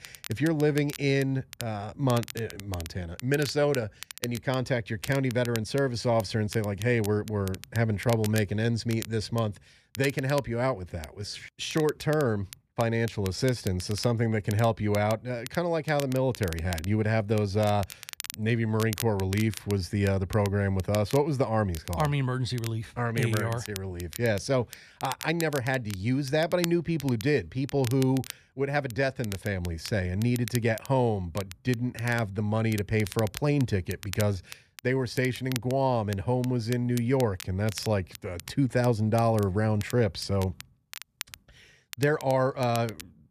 if you're living in uh Mon- Montana, Minnesota and you contact your county veteran service officer and say like, "Hey, we're we're having trouble making ends meet this month." They can help you out with that. With short-term financial assistance is so something that can help you out uh, kind of like how the military had. You would have those uh navy marine corps relief was the uh, the program with us what was the army's called? army emergency relief army A-A-R. emergency relief yeah so uh, i never had to use that but i knew people who did people who would have a death in the family say and needed to get home but didn't have the money to pay for a plane ticket because they were stationed in guam and home was in new york and that's like a $2000 round trip so there are uh